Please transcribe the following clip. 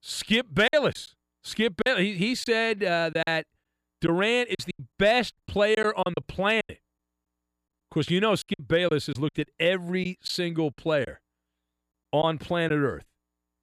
Skip Bayless. Skip Bayless, he, he said uh, that Durant is the best player on the planet. Of course, you know, Skip Bayless has looked at every single player. On planet Earth